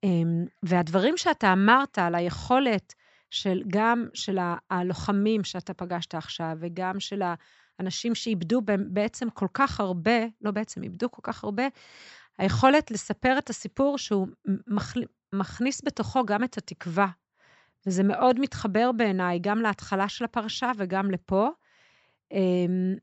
והדברים שאתה אמרת על היכולת, של גם של הלוחמים שאתה פגשת עכשיו, וגם של האנשים שאיבדו בעצם כל כך הרבה, לא בעצם, איבדו כל כך הרבה, היכולת לספר את הסיפור שהוא מכ... מכניס בתוכו גם את התקווה. וזה מאוד מתחבר בעיניי גם להתחלה של הפרשה וגם לפה.